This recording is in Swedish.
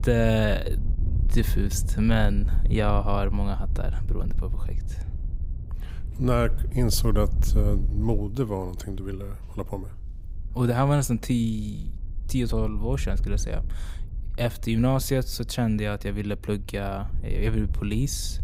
diffust men jag har många hattar beroende på projekt. När insåg du att mode var någonting du ville hålla på med? Och det här var nästan 10-12 år sedan skulle jag säga. Efter gymnasiet så kände jag att jag ville plugga. Jag ville polis.